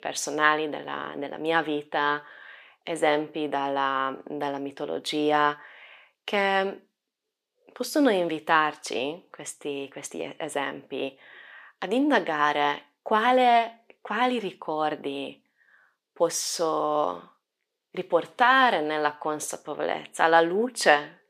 personali della, della mia vita, esempi dalla, dalla mitologia, che possono invitarci questi, questi esempi ad indagare quale, quali ricordi posso riportare nella consapevolezza, alla luce